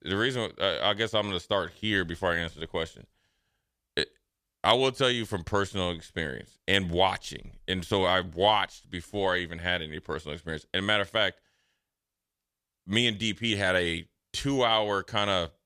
the reason i, I guess i'm going to start here before i answer the question it, i will tell you from personal experience and watching and so i watched before i even had any personal experience and matter of fact me and dp had a two hour kind of